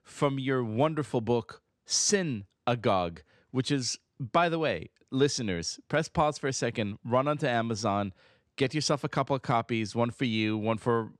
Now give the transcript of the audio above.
from your wonderful book, Sin Agog. Which is, by the way, listeners, press pause for a second, run onto Amazon, get yourself a couple of copies, one for you, one for